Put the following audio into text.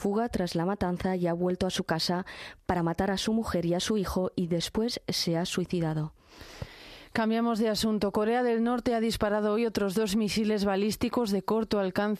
tras la matanza y ha vuelto a su casa para matar a su mujer y a su hijo y después se ha suicidado Cambiamos de asunto. Corea del Norte ha disparado hoy otros dos misiles balísticos de corto